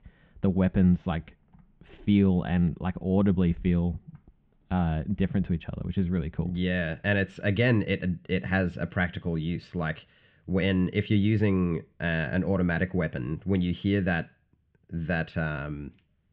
the weapons like feel and like audibly feel, uh, different to each other, which is really cool. Yeah. And it's, again, it, it has a practical use. Like when, if you're using uh, an automatic weapon, when you hear that, that